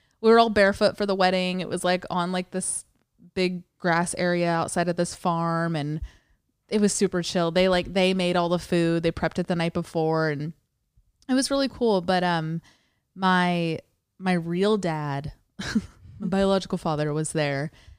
We were all barefoot for the wedding. It was like on like this big grass area outside of this farm, and it was super chill they like they made all the food they prepped it the night before and it was really cool but um my my real dad my biological father was there